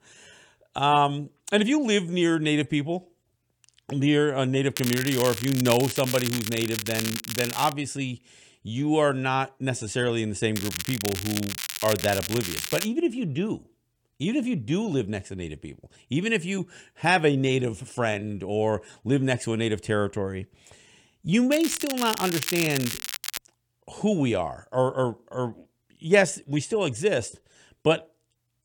and if you live near Native people, near a native community or if you know somebody who's native then then obviously you are not necessarily in the same group of people who are that oblivious but even if you do even if you do live next to native people even if you have a native friend or live next to a native territory you may still not understand who we are or or, or yes we still exist but